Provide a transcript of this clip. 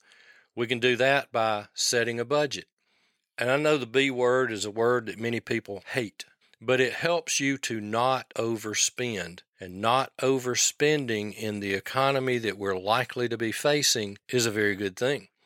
We can do that by setting a budget. And I know the B word is a word that many people hate, but it helps you to not overspend. And not overspending in the economy that we're likely to be facing is a very good thing.